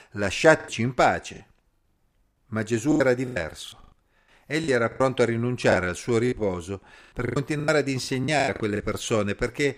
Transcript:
lasciateci in pace. Ma Gesù era diverso. Egli era pronto a rinunciare al suo riposo per continuare ad insegnare a quelle persone perché